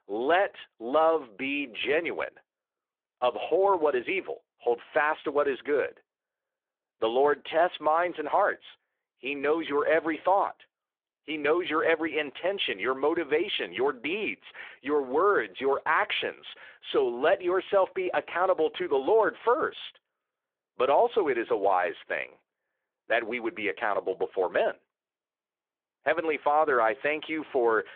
let love be genuine. Abhor what is evil. Hold fast to what is good. The Lord tests minds and hearts. He knows your every thought. He knows your every intention, your motivation, your deeds, your words, your actions. So let yourself be accountable to the Lord first. But also, it is a wise thing that we would be accountable before men. Heavenly Father, I thank you for